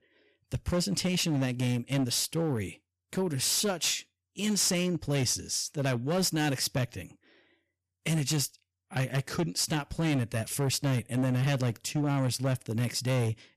the presentation of that game and the story go to such insane places that i was not expecting and it just I, I couldn't stop playing it that first night. And then I had like two hours left the next day